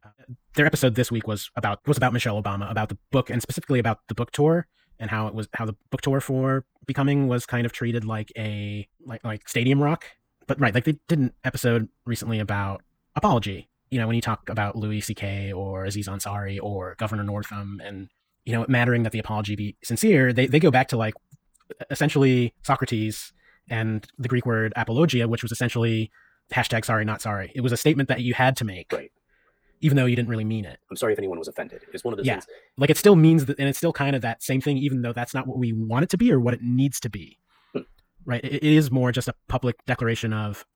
Uh, their episode this week was about was about Michelle Obama, about the book, and specifically about the book tour and how it was how the book tour for becoming was kind of treated like a like like stadium rock but right like they did an episode recently about apology you know when you talk about Louis CK or Aziz Ansari or Governor Northam and you know it mattering that the apology be sincere they they go back to like essentially Socrates, and the Greek word apologia, which was essentially hashtag sorry, not sorry. It was a statement that you had to make, right? Even though you didn't really mean it. I'm sorry if anyone was offended. It's one of those yeah. things. like it still means that, and it's still kind of that same thing, even though that's not what we want it to be or what it needs to be. Hmm. Right? It, it is more just a public declaration of